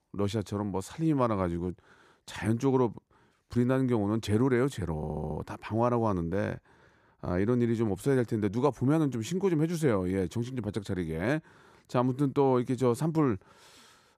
러시아처럼 뭐 살림이 많아가지고 자연적으로 불이 나는 경우는 제로래요 제로 다 방화라고 하는데. 아 이런 일이 좀 없어야 될 텐데 누가 보면좀 신고 좀 해주세요. 예, 정신 좀 바짝 차리게. 자, 아무튼 또 이렇게 저 산불,